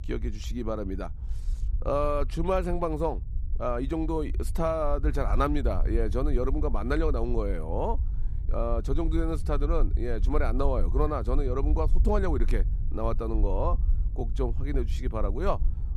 기억해 주시기 바랍니다. 어, 주말 생방송 아, 이 정도 스타들 잘안 합니다 예, 저는 여러분과 만나려고 나온 거예요 아, 저 정도 되는 스타들은 예, 주말에 안 나와요 그러나 저는 여러분과 소통하려고 이렇게 나왔다는 거꼭좀 확인해 주시기 바라고요